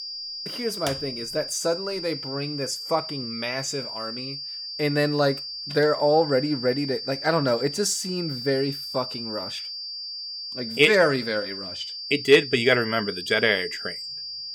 Here's my thing: is that suddenly they bring this fucking massive army, and then like they're already ready to like I don't know. It just seemed very fucking rushed, like it, very very rushed. It did, but you got to remember the Jedi are trained;